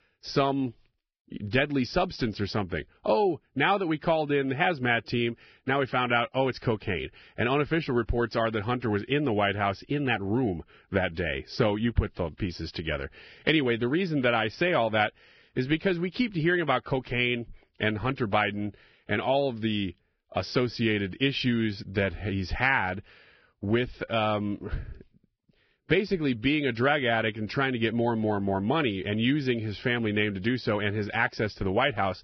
some deadly substance or something? Oh, now that we called in the hazmat team, now we found out, oh, it's cocaine. And unofficial reports are that Hunter was in the White House in that room that day. So you put the pieces together. Anyway, the reason that I say all that is because we keep hearing about cocaine. And Hunter Biden and all of the associated issues that he's had with um, basically being a drug addict and trying to get more and more and more money and using his family name to do so and his access to the White House.